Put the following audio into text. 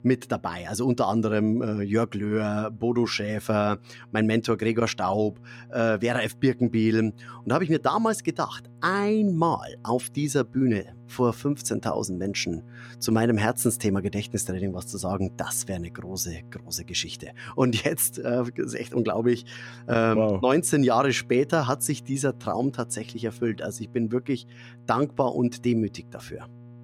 mit dabei, also unter anderem äh, Jörg Löhr, Bodo Schäfer, mein Mentor Gregor Staub, äh, Vera F. Birkenbiel. Und da habe ich mir damals gedacht, einmal auf dieser Bühne vor 15.000 Menschen zu meinem Herzensthema Gedächtnistraining was zu sagen, das wäre eine große, große Geschichte. Und jetzt äh, das ist echt unglaublich. Äh, wow. 19 Jahre später hat sich dieser Traum tatsächlich erfüllt. Also ich bin wirklich dankbar. War und demütig dafür.